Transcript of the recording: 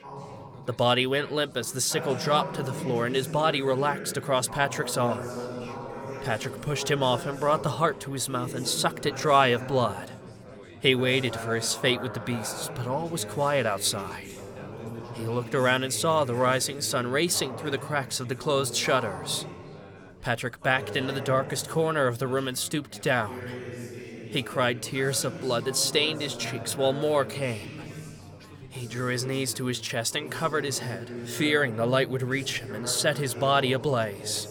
The body went limp as the sickle dropped to the floor and his body relaxed across Patrick's arm. Patrick pushed him off and brought the heart to his mouth and sucked it dry of blood. He waited for his fate with the beasts, but all was quiet outside. He looked around and saw the rising sun racing through the cracks of the closed shutters. Patrick backed into the darkest corner of the room and stooped down. He cried tears of blood that stained his cheeks while more came. He drew his knees to his chest and covered his head, fearing the light would reach him and set his body ablaze.